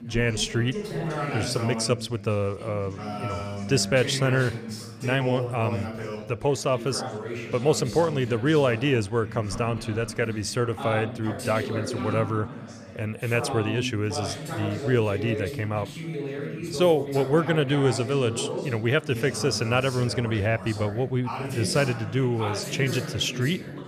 jan street there's some mix-ups with the uh, you know dispatch center nine um, the post office but most importantly the real idea is where it comes down to that's got to be certified through documents or whatever and, and that's where the issue is, is the real ID that came out. So what we're gonna do as a village, you know, we have to fix this, and not everyone's gonna be happy. But what we decided to do was change it to street.